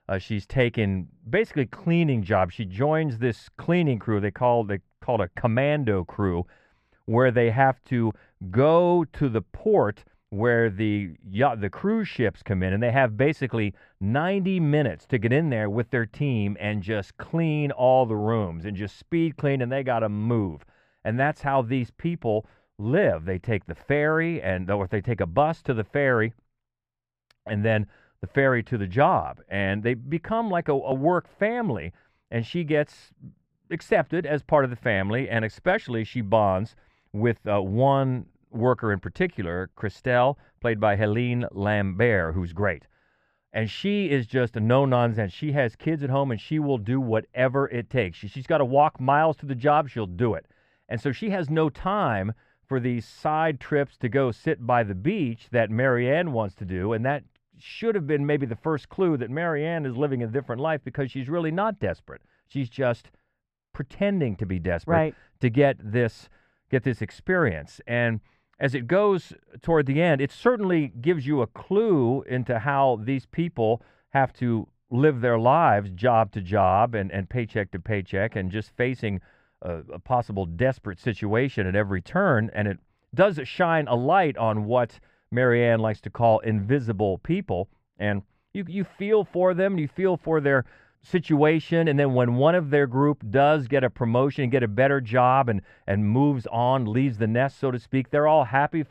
uh, she's taken basically cleaning jobs. She joins this cleaning crew, they call, they call it a commando crew, where they have to go to the port where the yacht, the cruise ships come in. And they have basically 90 minutes to get in there with their team and just clean all the rooms and just speed clean. And they got to move. And that's how these people live. They take the ferry, and or if they take a bus to the ferry, and then the ferry to the job, and they become like a, a work family, and she gets accepted as part of the family, and especially she bonds with uh, one worker in particular, Christelle, played by Helene Lambert, who's great. And she is just a no-nonsense. She has kids at home, and she will do whatever it takes. She, she's got to walk miles to the job, she'll do it. And so she has no time for these side trips to go sit by the beach that Marianne wants to do, and that... Should have been maybe the first clue that Marianne is living a different life because she's really not desperate. She's just pretending to be desperate right. to get this get this experience. And as it goes toward the end, it certainly gives you a clue into how these people have to live their lives, job to job and and paycheck to paycheck, and just facing a, a possible desperate situation at every turn. And it does shine a light on what. Mary Ann likes to call invisible people, and you you feel for them. You feel for their situation, and then when one of their group does get a promotion, get a better job, and and moves on, leaves the nest, so to speak, they're all happy